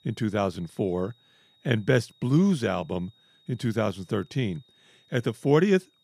in 2004 and Best Blues Album in 2013. At the 40th